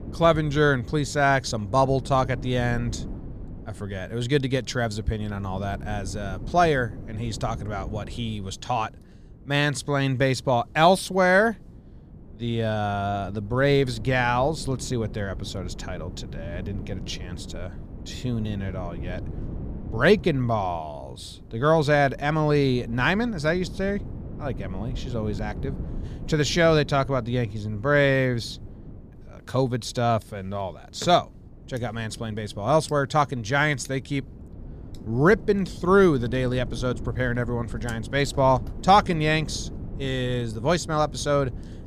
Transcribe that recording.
Clevenger and Pleissack. Some bubble talk at the end. I forget. It was good to get Trev's opinion on all that as a player, and he's talking about what he was taught. Mansplain baseball elsewhere. The uh the Braves gals. Let's see what their episode is titled today. I didn't get a chance to tune in at all yet. Breaking balls. The girls add Emily Nyman. Is that what you say? I like Emily. She's always active. To the show, they talk about the Yankees and the Braves, uh, COVID stuff, and all that. So check out Mansplain Baseball Elsewhere. Talking Giants. They keep. Ripping through the daily episodes, preparing everyone for Giants baseball. Talking Yanks is the voicemail episode,